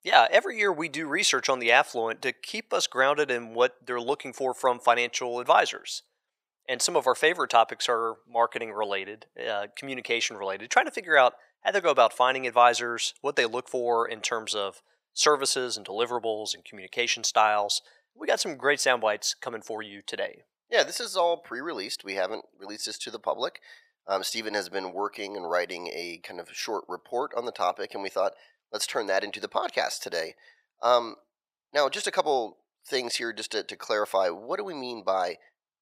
Yeah, every year we do research on the affluent to keep us grounded in what they're looking for from financial advisors. And some of our favorite topics are marketing related, uh, communication related, trying to figure out how they go about finding advisors, what they look for in terms of services and deliverables and communication styles—we got some great sound bites coming for you today. Yeah, this is all pre-released. We haven't released this to the public. Um, Stephen has been working and writing a kind of short report on the topic, and we thought let's turn that into the podcast today. Um, now, just a couple things here, just to, to clarify, what do we mean by